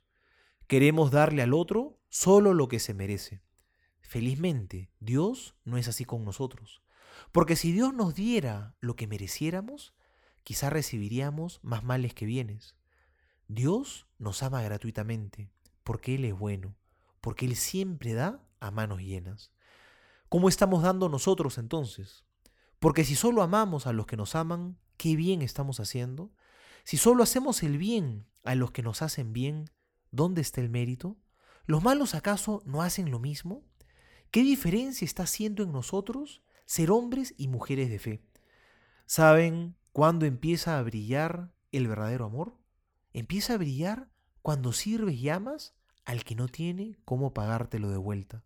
Queremos darle al otro solo lo que se merece. Felizmente, Dios no es así con nosotros, porque si Dios nos diera lo que mereciéramos, quizás recibiríamos más males que bienes. Dios nos ama gratuitamente, porque Él es bueno, porque Él siempre da a manos llenas. ¿Cómo estamos dando nosotros entonces? Porque si solo amamos a los que nos aman, ¿qué bien estamos haciendo? Si solo hacemos el bien a los que nos hacen bien, ¿dónde está el mérito? ¿Los malos acaso no hacen lo mismo? ¿Qué diferencia está haciendo en nosotros ser hombres y mujeres de fe? ¿Saben cuándo empieza a brillar el verdadero amor? Empieza a brillar cuando sirves y amas al que no tiene cómo pagártelo de vuelta.